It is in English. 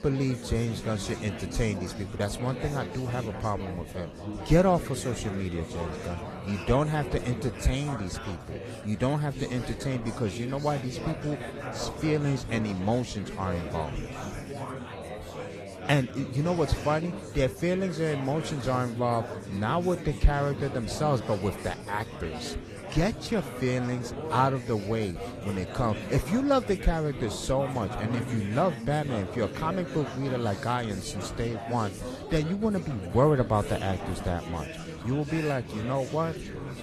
believe James Gunn should entertain these people. That's one thing I do have a problem with him. Get off of social media, James Gunn. You don't have to entertain these people. You don't have to entertain because you know why these people's feelings and emotions are involved. And you know what's funny? Their feelings and emotions are involved not with the character themselves, but with the actors. Get your feelings out of the way when it comes. If you love the characters so much, and if you love Batman, if you're a comic book reader like I am since day one, then you want to be worried about the actors that much. You will be like, you know what?